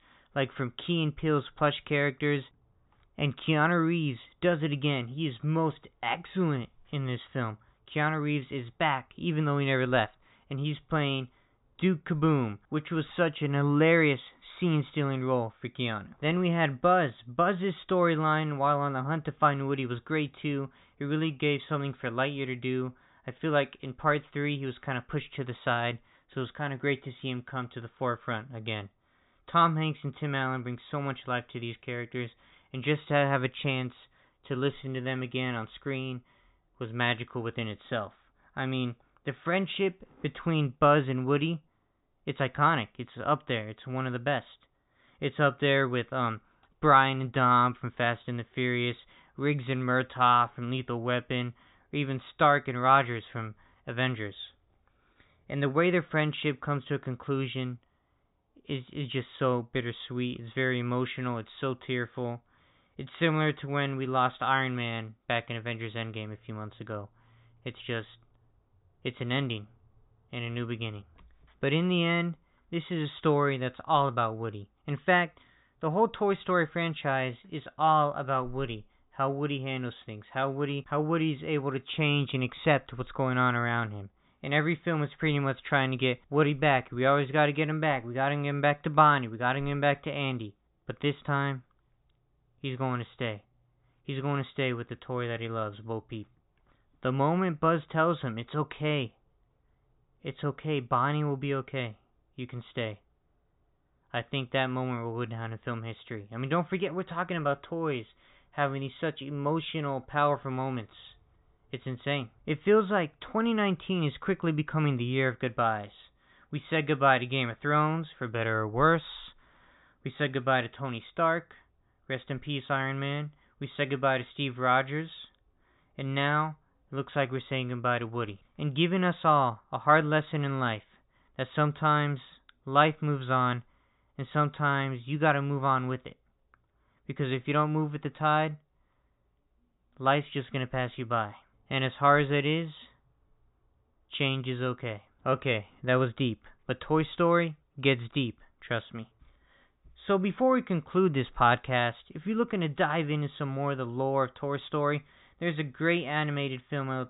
like from Key and Peel's plush characters. And Keanu Reeves does it again. He is most excellent in this film. Keanu Reeves is back, even though he never left. And he's playing Duke Kaboom, which was such an hilarious scene stealing role for Keanu. Then we had Buzz. Buzz's storyline while on the hunt to find Woody was great too. It really gave something for Lightyear to do. I feel like in part three, he was kind of pushed to the side. So it was kind of great to see him come to the forefront again. Tom Hanks and Tim Allen bring so much life to these characters. And just to have a chance to listen to them again on screen was magical within itself. I mean, the friendship between Buzz and Woody, it's iconic. It's up there. It's one of the best. It's up there with um, Brian and Dom from Fast and the Furious, Riggs and Murtaugh from Lethal Weapon, or even Stark and Rogers from Avengers. And the way their friendship comes to a conclusion is, is just so bittersweet. It's very emotional. It's so tearful. It's similar to when we lost Iron Man back in Avengers Endgame a few months ago. It's just, it's an ending, and a new beginning. But in the end, this is a story that's all about Woody. In fact, the whole Toy Story franchise is all about Woody. How Woody handles things. How Woody, how Woody's able to change and accept what's going on around him. And every film is pretty much trying to get Woody back. We always got to get him back. We got to get him back to Bonnie. We got to get him back to Andy. But this time. He's going to stay. He's going to stay with the toy that he loves, Bo Peep. The moment Buzz tells him, it's okay. It's okay. Bonnie will be okay. You can stay. I think that moment will go down in film history. I mean, don't forget we're talking about toys having these such emotional, powerful moments. It's insane. It feels like 2019 is quickly becoming the year of goodbyes. We said goodbye to Game of Thrones, for better or worse. We said goodbye to Tony Stark. Rest in peace, Iron Man. We said goodbye to Steve Rogers. And now it looks like we're saying goodbye to Woody. And giving us all a hard lesson in life that sometimes life moves on and sometimes you gotta move on with it. Because if you don't move with the tide, life's just gonna pass you by. And as hard as that is, change is okay. Okay, that was deep. But Toy Story gets deep, trust me. So before we conclude this podcast, if you're looking to dive into some more of the lore of Toy Story, there's a great animated film out